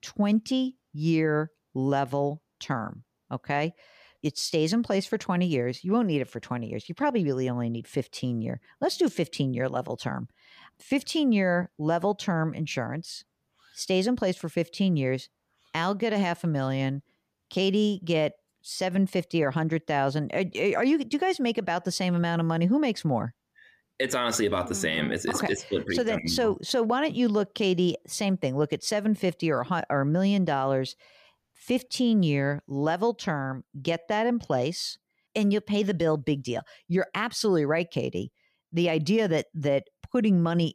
20 year level term, okay? it stays in place for 20 years you won't need it for 20 years you probably really only need 15 year let's do 15 year level term 15 year level term insurance stays in place for 15 years I'll get a half a million Katie get 750 or 100,000 are, are you do you guys make about the same amount of money who makes more it's honestly about the same it's, it's, okay. it's So that, so so why don't you look Katie same thing look at 750 or or million dollars Fifteen-year level term, get that in place, and you'll pay the bill. Big deal. You're absolutely right, Katie. The idea that that putting money